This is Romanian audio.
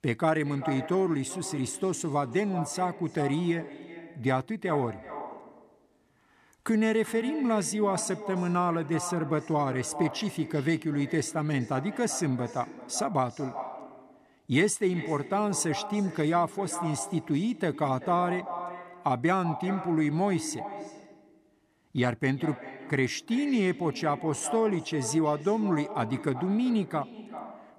pe care Mântuitorul Iisus Hristos o va denunța cu tărie de atâtea ori. Când ne referim la ziua săptămânală de sărbătoare specifică Vechiului Testament, adică sâmbăta, sabatul, este important să știm că ea a fost instituită ca atare, abia în timpul lui Moise, iar pentru creștinii epoce apostolice ziua Domnului, adică Duminica,